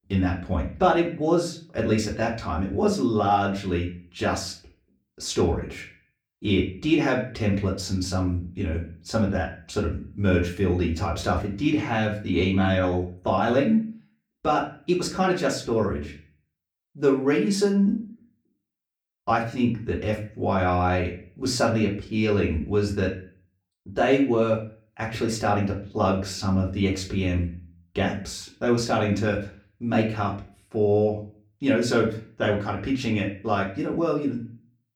in that point but it was at least at that time it was largely just storage it did have templates and some you know some of that sort of merge fieldy type stuff it did have the email filing but it was kind of just storage the reason I think that FYI was suddenly appealing was that they were actually starting to plug some of the XPM gaps they were starting to make up for you know so they were kind of pitching it like you know well you know